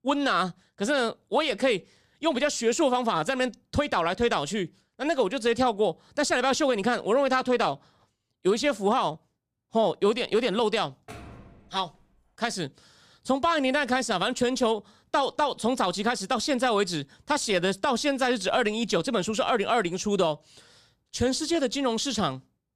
温拿，可是呢，我也可以用比较学术方法在那边推导来推导去。那那个我就直接跳过，但下礼拜秀给你看。我认为他推导有一些符号哦，有点有点漏掉。好，开始。从八零年代开始啊，反正全球到到从早期开始到现在为止，他写的到现在是指二零一九这本书是二零二零出的哦。全世界的金融市场